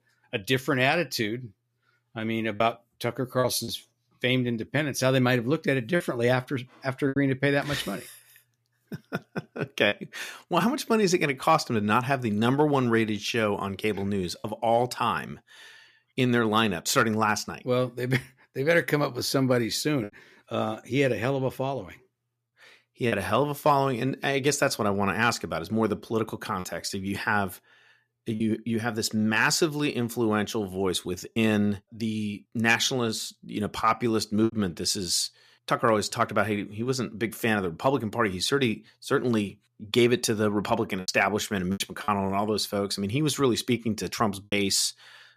a different attitude. I mean about. Tucker Carlson's famed independence—how they might have looked at it differently after after agreeing to pay that much money. okay, well, how much money is it going to cost them to not have the number one-rated show on cable news of all time in their lineup starting last night? Well, they be- they better come up with somebody soon. Uh, he had a hell of a following. He had a hell of a following, and I guess that's what I want to ask about—is more the political context. If you have. You you have this massively influential voice within the nationalist, you know, populist movement. This is Tucker always talked about he he wasn't a big fan of the Republican Party. He certainly certainly gave it to the Republican establishment and Mitch McConnell and all those folks. I mean, he was really speaking to Trump's base,